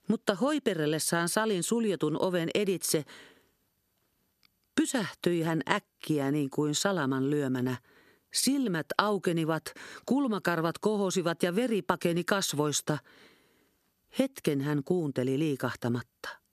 Mutta hoiperellessaan salin suljetun oven editse, pysähtyi hän äkkiä niin kuin salaman lyömänä. Silmät aukenivat, kulmakarvat kohosivat ja veri pakeni kasvoista. Hetken hän kuunteli liikahtamatta.